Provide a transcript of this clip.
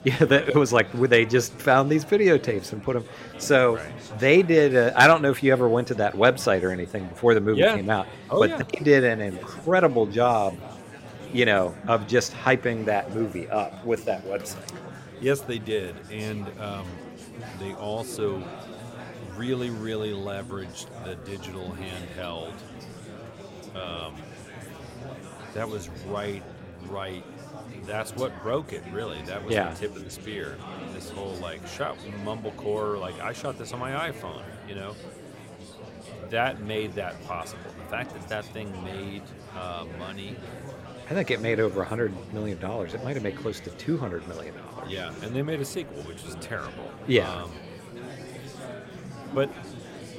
Yeah, that right. it was like they just found these videotapes and put them. So right. they did. A, I don't know if you ever went to that website or anything before the movie yeah. came out, oh, but yeah. they did an incredible job, you know, of just hyping that movie up with that website. Yes, they did. And um, they also really, really leveraged the digital handheld. Um, that was right, right. That's what broke it, really. That was yeah. the tip of the spear. This whole like shot mumble core, like I shot this on my iPhone, you know, that made that possible. And the fact that that thing made uh, money. I think it made over a hundred million dollars. It might have made close to two hundred million dollars, yeah, and they made a sequel, which is terrible. yeah um, but